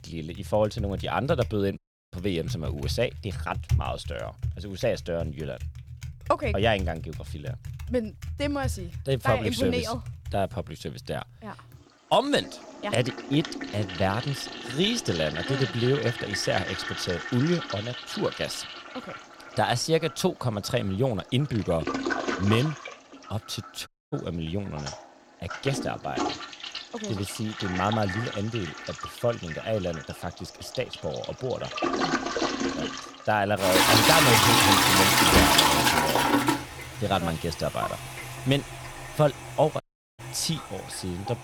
lille. I forhold til nogle af de andre, der bød ind på VM, som er USA, det er ret meget større. Altså, USA er større end Jylland. Okay. Og jeg er ikke engang geografilærer. Men det må jeg sige. Det er der er public service. Funeret. Der er public service der. Ja. Omvendt ja. er det et af verdens rigeste lande, og det mm. det blev efter især eksporteret olie og naturgas. Okay. Der er cirka 2,3 millioner indbyggere, men op til to af millionerne er gæstearbejdere. Okay, det vil sige, at det er en meget meget lille andel af befolkningen, der er i landet, der faktisk er statsborger og bor der. Okay. Så, der er allerede altså, der er noget humskum-lumskum der allerede, tænker jeg. Ja, det, det, det er ret mange gæstearbejdere. Men folk... Over 10 år siden, der